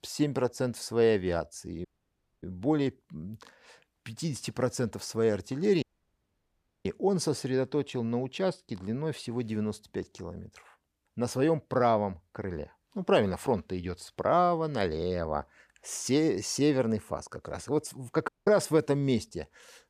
своей авиации, более 50% своей артиллерии он сосредоточил на участке длиной всего 95 километров на своем правом крыле. Ну, правильно, фронт идет справа налево. северный фас как раз. Вот как раз в этом месте,